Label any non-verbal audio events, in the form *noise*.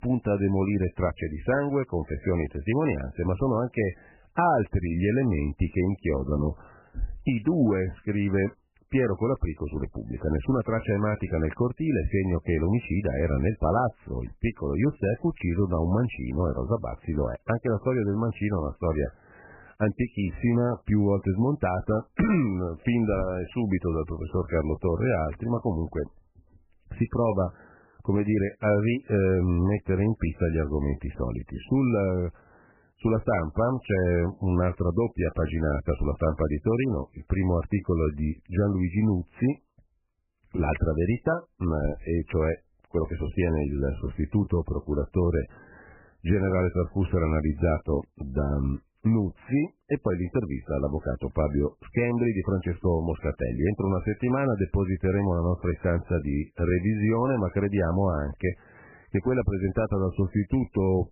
punta a demolire tracce di sangue, confessioni e testimonianze, ma sono anche altri gli elementi che inchiodano. I due, scrive. Piero Colaprico su Repubblica. Nessuna traccia ematica nel cortile, segno che l'omicida era nel palazzo, il piccolo Iosef ucciso da un mancino e Rosa Bazzi lo è. Anche la storia del mancino è una storia antichissima, più volte smontata, *coughs* fin da subito dal professor Carlo Torre e altri, ma comunque si prova come dire, a rimettere eh, in pista gli argomenti soliti. Sul. Sulla stampa c'è un'altra doppia paginata, sulla stampa di Torino, il primo articolo è di Gianluigi Nuzzi, l'altra verità, e cioè quello che sostiene il sostituto procuratore generale Tarfusser analizzato da Nuzzi, e poi l'intervista all'avvocato Fabio Schembri di Francesco Moscatelli. Entro una settimana depositeremo la nostra istanza di revisione, ma crediamo anche... Che quella presentata dal sostituto